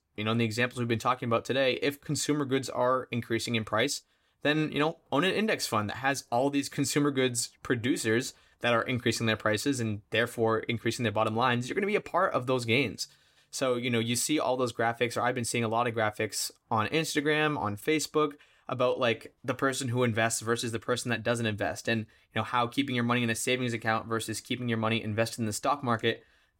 you know, in the examples we've been talking about today, if consumer goods are increasing in price, then, you know, own an index fund that has all these consumer goods producers that are increasing their prices and therefore increasing their bottom lines you're going to be a part of those gains so you know you see all those graphics or i've been seeing a lot of graphics on instagram on facebook about like the person who invests versus the person that doesn't invest and you know how keeping your money in a savings account versus keeping your money invested in the stock market